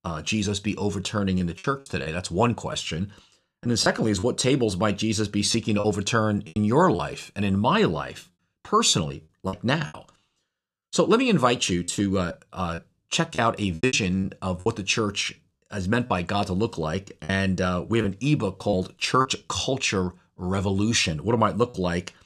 Jesus be overturning in the church today? That's one question. And then, secondly, is what tables might Jesus be seeking to overturn in your life and in my life personally, like now? So, let me invite you to uh, uh, check out a vision of what the church is meant by God to look like. And uh, we have an e book called Church Culture Revolution what it might look like.